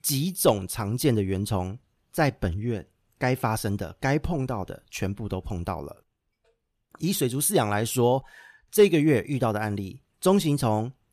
几种常见的原虫，在本月该发生的、该碰到的，全部都碰到了。以水族饲养来说，这个月遇到的案例，中型虫